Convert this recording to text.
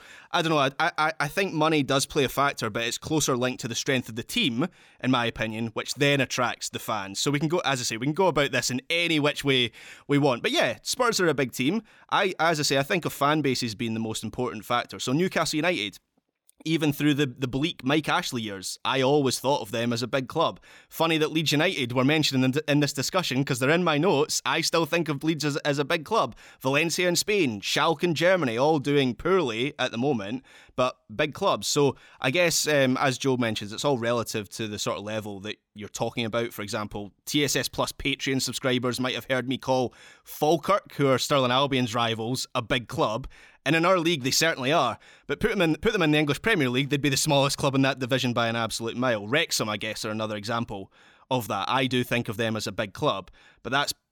I don't know. I, I I think money does play a factor, but it's closer linked to the strength of the team, in my opinion, which then attracts the fans. So we can go, as I say, we can go about this in any which way we want. But yeah, Spurs are a big team. I as I say, I think a fan base been the most important factor. So Newcastle United, even through the the bleak Mike Ashley years, I always thought of them as a big club. Funny that Leeds United were mentioned in this discussion because they're in my notes. I still think of Leeds as, as a big club. Valencia in Spain, Schalke in Germany, all doing poorly at the moment. But. Big clubs. So I guess um as Joe mentions, it's all relative to the sort of level that you're talking about. For example, TSS plus Patreon subscribers might have heard me call Falkirk, who are Sterling Albion's rivals, a big club. And in our league they certainly are. But put them in put them in the English Premier League, they'd be the smallest club in that division by an absolute mile. Wrexham, I guess, are another example of that. I do think of them as a big club, but that's